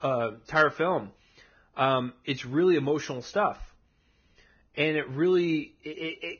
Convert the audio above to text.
entire film. Um, it's really emotional stuff, and it really